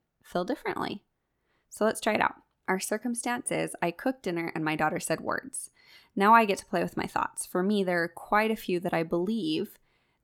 feel differently. So let's try it out. Our circumstance is I cooked dinner and my daughter said words. Now I get to play with my thoughts. For me, there are quite a few that I believe